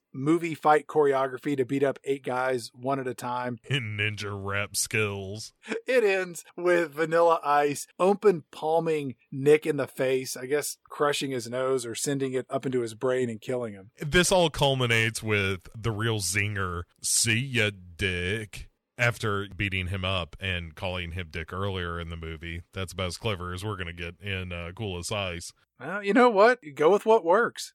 movie fight choreography to beat up eight guys one at a time in ninja rap skills. It ends with Vanilla Ice open palming Nick in the face, I guess, crushing his nose or sending it up into his brain and killing him. This all culminates with the real zinger see ya dick after beating him up and calling him dick earlier in the movie that's about as clever as we're gonna get in uh cool as ice well you know what you go with what works